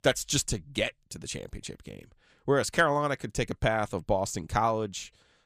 That's just to get to the championship game. Whereas Carolina could take a path of Boston College,